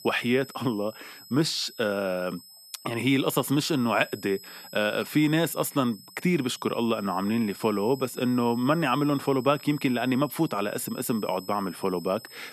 وحياه الله مش آه يعني هي القصص مش انه عقده آه في ناس اصلا كتير بشكر الله انه عاملين لي فولو بس انه ماني عاملهم فولو باك يمكن لاني ما بفوت على اسم اسم بقعد بعمل فولو باك